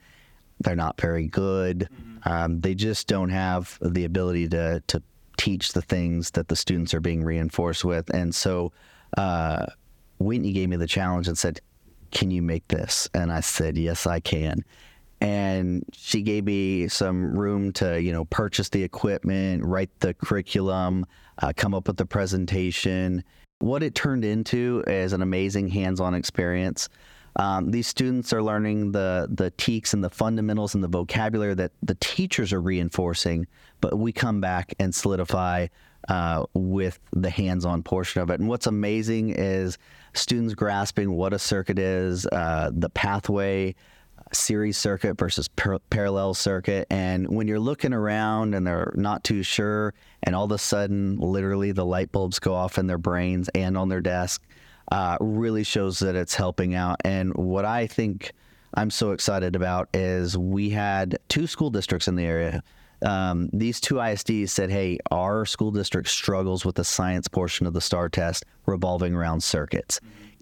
they're not very good um, they just don't have the ability to, to teach the things that the students are being reinforced with and so uh, whitney gave me the challenge and said can you make this and i said yes i can and she gave me some room to, you know, purchase the equipment, write the curriculum, uh, come up with the presentation. What it turned into is an amazing hands on experience. Um, these students are learning the the teaks and the fundamentals and the vocabulary that the teachers are reinforcing, but we come back and solidify uh, with the hands on portion of it. And what's amazing is students grasping what a circuit is, uh, the pathway. Series circuit versus par- parallel circuit. And when you're looking around and they're not too sure, and all of a sudden, literally the light bulbs go off in their brains and on their desk, uh, really shows that it's helping out. And what I think I'm so excited about is we had two school districts in the area. Um, these two ISDs said, Hey, our school district struggles with the science portion of the STAR test revolving around circuits.